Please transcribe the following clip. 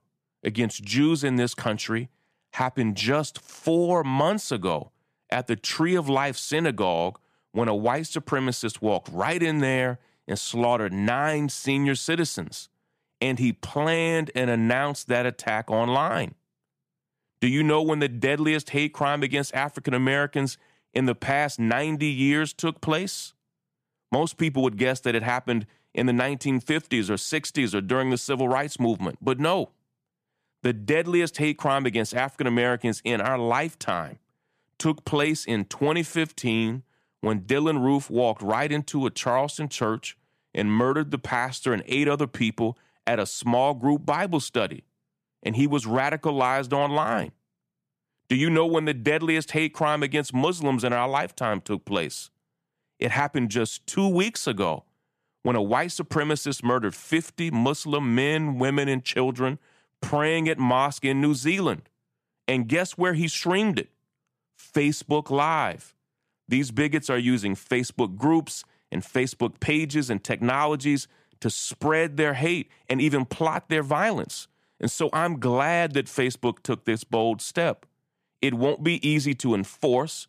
against Jews in this country. Happened just four months ago at the Tree of Life Synagogue when a white supremacist walked right in there and slaughtered nine senior citizens. And he planned and announced that attack online. Do you know when the deadliest hate crime against African Americans in the past 90 years took place? Most people would guess that it happened in the 1950s or 60s or during the Civil Rights Movement, but no. The deadliest hate crime against African Americans in our lifetime took place in 2015 when Dylan Roof walked right into a Charleston church and murdered the pastor and eight other people at a small group Bible study. And he was radicalized online. Do you know when the deadliest hate crime against Muslims in our lifetime took place? It happened just two weeks ago when a white supremacist murdered 50 Muslim men, women, and children praying at mosque in New Zealand and guess where he streamed it Facebook live these bigots are using facebook groups and facebook pages and technologies to spread their hate and even plot their violence and so i'm glad that facebook took this bold step it won't be easy to enforce